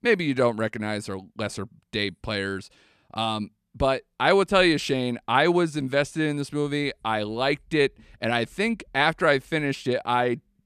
maybe you don't recognize are lesser day players. Um, but I will tell you, Shane, I was invested in this movie. I liked it, and I think after I finished it, I